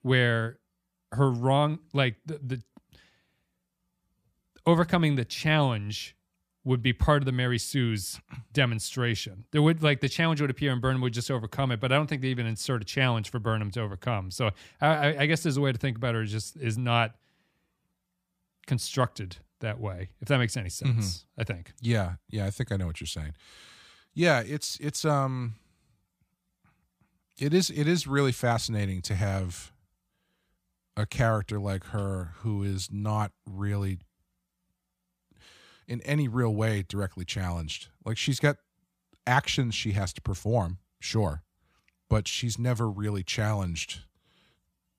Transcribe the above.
where her wrong like the, the overcoming the challenge would be part of the Mary Sue's demonstration. There would like the challenge would appear and Burnham would just overcome it. But I don't think they even insert a challenge for Burnham to overcome. So I, I guess there's a way to think about her just is not constructed that way. If that makes any sense, mm-hmm. I think. Yeah, yeah, I think I know what you're saying. Yeah, it's it's um. It is it is really fascinating to have a character like her who is not really in any real way directly challenged. Like she's got actions she has to perform, sure, but she's never really challenged.